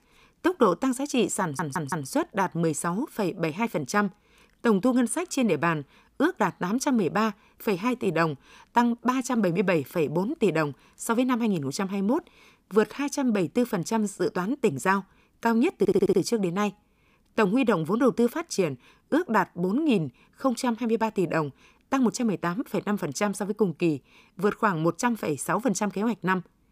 Tốc độ tăng giá trị sản xuất đạt 16,72%. Tổng thu ngân sách trên địa bàn ước đạt 813,2 tỷ đồng, tăng 377,4 tỷ đồng so với năm 2021, vượt 274% dự toán tỉnh giao, cao nhất từ trước đến nay. Tổng huy động vốn đầu tư phát triển ước đạt 4.023 tỷ đồng, tăng 118,5% so với cùng kỳ, vượt khoảng 100,6% kế hoạch năm.